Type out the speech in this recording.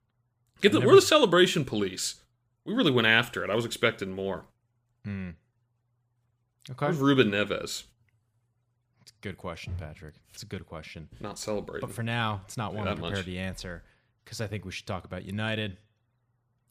We're the was... celebration police. We really went after it. I was expecting more. Hmm. Okay, Where's Ruben Neves good question patrick it's a good question not celebrating. but for now it's not one yeah, to prepare much. the answer because i think we should talk about united